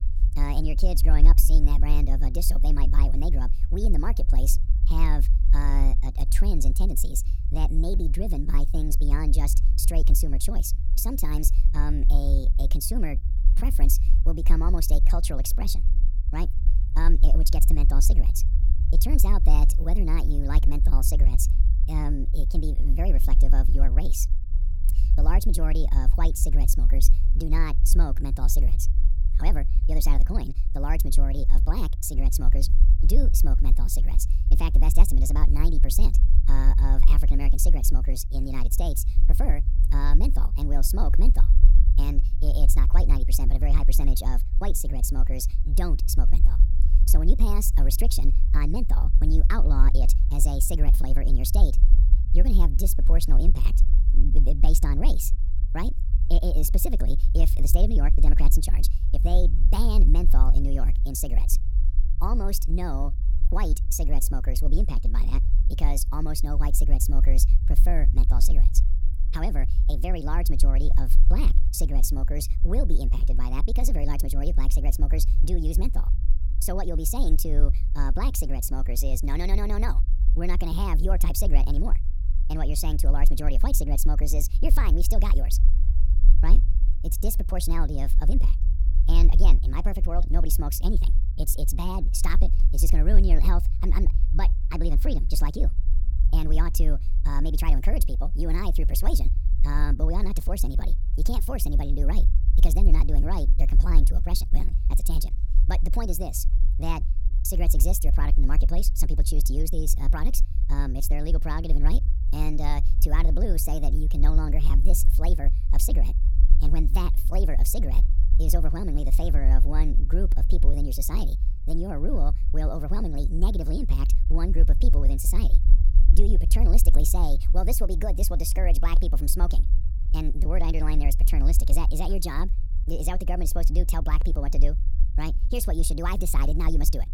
Uh, and your kids growing up seeing that brand of uh, dish soap, they might buy it when they grow up. we in the marketplace have uh, a, a trends and tendencies that may be driven by things beyond just straight consumer choice. Sometimes um, a, a consumer preference will become almost a cultural expression, right? Um, it, which gets to menthol cigarettes. It turns out that whether or not you like menthol cigarettes, um, it can be very reflective of your race. The large majority of white cigarette smokers do not smoke menthol cigarettes. However, the other side of the coin, the large majority of black cigarette smokers do smoke menthol cigarettes. In fact, the best estimate is about 90% uh, of African American cigarette smokers in the United States prefer uh, menthol and will smoke menthol. And it's not quite 90%, but a very high percentage of white cigarette smokers don't smoke menthol. So when you pass a restriction, on menthol, when you outlaw it as a cigarette flavor in your state, you're going to have disproportional impact b- based on race, right? It, it, specifically, if the state of New York, the Democrats in charge, if they ban menthol in New York in cigarettes, almost no white cigarette smokers will be impacted by that because almost no white cigarette smokers prefer menthol cigarettes However, a very large majority of black cigarette smokers will be impacted by that because a very large majority of black cigarette smokers do use menthol. So what you'll be saying to uh, black cigarette smokers is, no, no, no, no, no, no. We're not going to have your type cigarette anymore." And what you're saying to a large majority of white cigarette smokers is, "You're fine, we've still got yours." Right? It's disproportionality of, of impact. And again, in my perfect world, nobody smokes anything. It's, it's bad. Stop it. It's just going to ruin your health. I'm, I'm, but I believe in freedom, just like you. And we ought to uh, maybe try to encourage people, you and I, through persuasion, um, but we ought not to force anybody. You can't force anybody to do right because then they're not doing right. They're complying to oppression. Well, that's a tangent. But the point is this. That cigarettes exist through a product in the marketplace. Some people choose to use these uh, products. Um, it's their legal prerogative and right. And uh, to out of the blue say that you can no longer have this flavor of cigarette. And when that flavor of cigarette is overwhelmingly the favor of one group of people within your society, then your rule will overwhelmingly negatively impact one group of people within society. Do you paternalistically say, well, this will be good. This will discourage black people from smoking. And the word I underline there is paternalistic. Is that, is that your job? Is that what the government is supposed to do? Tell black people what to do? Right? Here's what you should do. I've decided. Now you must do it.